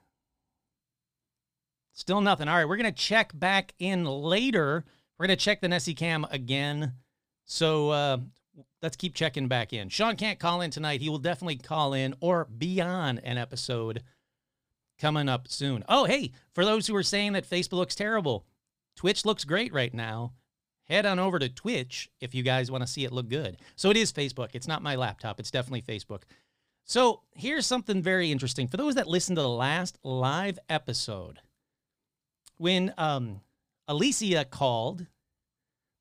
Still nothing. All right, we're gonna check back in later. We're gonna check the Nessie Cam again. So uh let's keep checking back in. Sean can't call in tonight. He will definitely call in or be on an episode coming up soon. Oh hey, for those who are saying that Facebook looks terrible. Twitch looks great right now. Head on over to Twitch if you guys want to see it look good. So it is Facebook. It's not my laptop. It's definitely Facebook. So, here's something very interesting for those that listened to the last live episode. When um Alicia called,